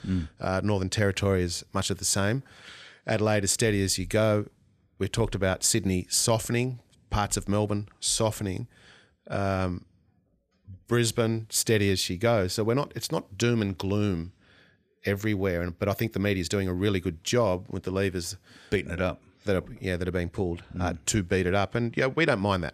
Mm. Uh, northern territory is much of the same. Adelaide steady as you go. We talked about Sydney softening, parts of Melbourne softening, um, Brisbane steady as she goes. So we're not. It's not doom and gloom everywhere, but I think the media is doing a really good job with the levers beating it up. It up that are, yeah, that are being pulled uh, mm. to beat it up, and yeah, we don't mind